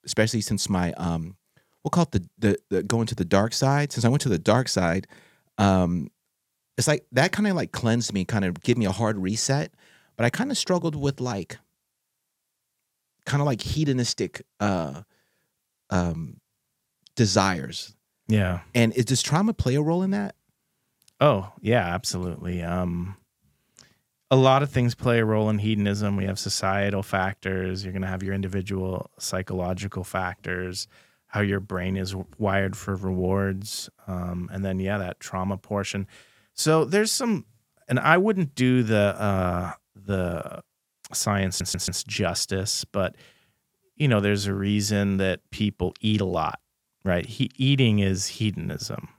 Especially since my um, we'll call it the the, the going to the dark side. Since I went to the dark side, um, it's like that kind of like cleansed me, kind of gave me a hard reset. But I kind of struggled with like. Kind of like hedonistic uh, um, desires, yeah. And is, does trauma play a role in that? Oh, yeah, absolutely. Um, a lot of things play a role in hedonism. We have societal factors. You're gonna have your individual psychological factors, how your brain is wired for rewards, um, and then yeah, that trauma portion. So there's some, and I wouldn't do the uh, the science justice, but you know there's a reason that people eat a lot right he- eating is hedonism